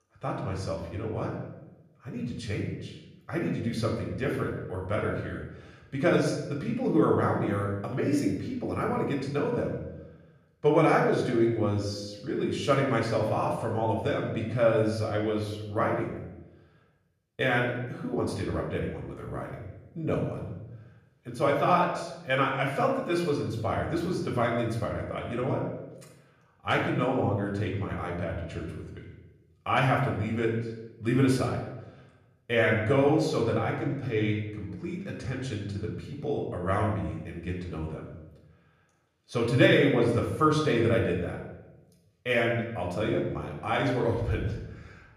thought to myself you know what i need to change i need to do something different or better here because the people who are around me are amazing people and i want to get to know them but what i was doing was really shutting myself off from all of them because i was writing and who wants to interrupt anyone when they're writing no one and so i thought and i, I felt that this was inspired this was divinely inspired i thought you know what i can no longer take my ipad to church with me i have to leave it leave it aside and go so that i can pay complete attention to the people around me and get to know them so today was the first day that i did that and i'll tell you my eyes were opened